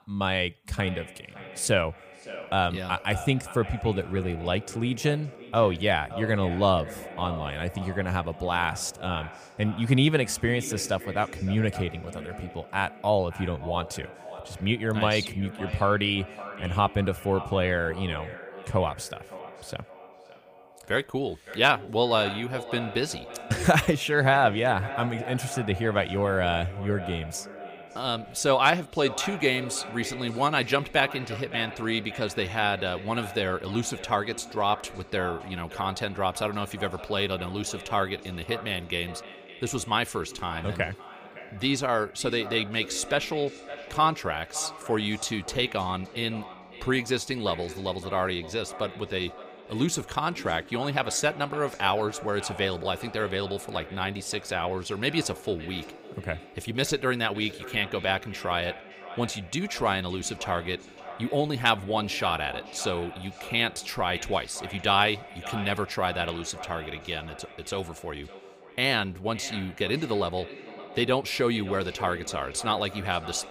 my kind of game. So um, yeah. I think for people that really liked Legion, oh, yeah, you're going to love online. I think you're going to have a blast. Um, and you can even experience this stuff without communicating with other people at all if you don't want to. Just mute your nice. mic, mute your party, and hop into four player, you know, co op stuff. So. Very cool. Yeah. Well, uh, you have been busy. I sure have. Yeah. I'm interested to hear about your uh, your games. Um, so I have played two games recently. One, I jumped back into Hitman 3 because they had uh, one of their elusive targets dropped with their you know content drops. I don't know if you've ever played an elusive target in the Hitman games. This was my first time. Okay. These are so they they make special contracts for you to take on in pre-existing levels, the levels that already exist, but with a elusive contract you only have a set number of hours where it's available i think they're available for like 96 hours or maybe it's a full week okay if you miss it during that week you can't go back and try it once you do try an elusive target you only have one shot at it so you can't try twice if you die you can never try that elusive target again it's it's over for you and once you get into the level they don't show you where the targets are. It's not like you have the